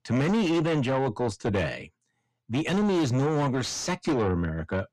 to many evangelicals today the enemy is no longer secular america